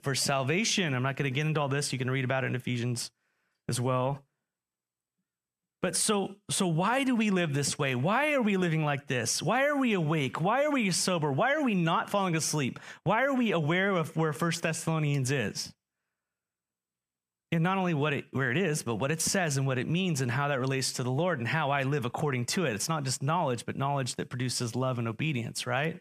for salvation. I'm not going to get into all this. You can read about it in Ephesians as well. But so so why do we live this way? Why are we living like this? Why are we awake? Why are we sober? Why are we not falling asleep? Why are we aware of where First Thessalonians is? And not only what it, where it is, but what it says and what it means and how that relates to the Lord and how I live according to it. It's not just knowledge, but knowledge that produces love and obedience, right?